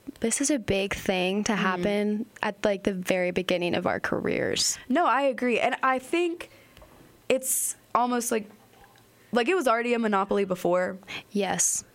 this is a big thing to happen mm-hmm. at like the very beginning of our careers. No, I agree, and I think it's almost like like it was already a monopoly before. Yes,